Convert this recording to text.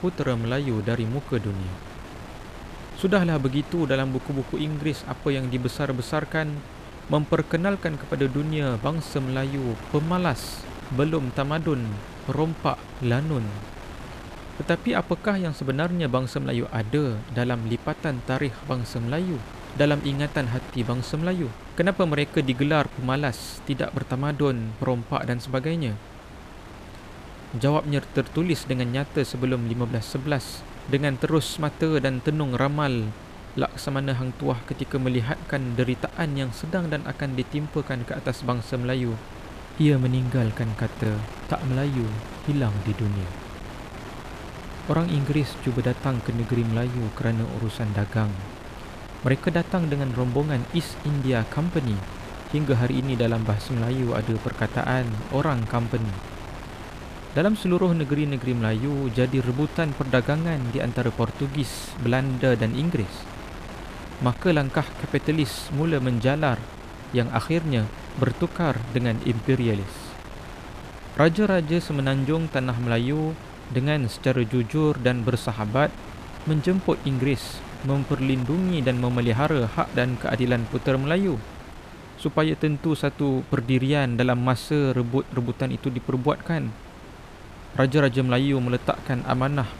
putera Melayu dari muka dunia. Sudahlah begitu dalam buku-buku Inggeris apa yang dibesar-besarkan memperkenalkan kepada dunia bangsa Melayu pemalas, belum tamadun, perompak, lanun, tetapi apakah yang sebenarnya bangsa Melayu ada dalam lipatan tarikh bangsa Melayu dalam ingatan hati bangsa Melayu? Kenapa mereka digelar pemalas, tidak bertamadun, perompak dan sebagainya? Jawapnya tertulis dengan nyata sebelum 1511 dengan terus mata dan tenung ramal Laksamana Hang Tuah ketika melihatkan deritaan yang sedang dan akan ditimpakan ke atas bangsa Melayu. Ia meninggalkan kata, tak Melayu hilang di dunia. Orang Inggeris cuba datang ke negeri Melayu kerana urusan dagang. Mereka datang dengan rombongan East India Company. Hingga hari ini dalam bahasa Melayu ada perkataan orang company. Dalam seluruh negeri-negeri Melayu jadi rebutan perdagangan di antara Portugis, Belanda dan Inggeris. Maka langkah kapitalis mula menjalar yang akhirnya bertukar dengan imperialis. Raja-raja semenanjung tanah Melayu dengan secara jujur dan bersahabat menjemput Inggeris memperlindungi dan memelihara hak dan keadilan putera Melayu supaya tentu satu perdirian dalam masa rebut-rebutan itu diperbuatkan raja-raja Melayu meletakkan amanah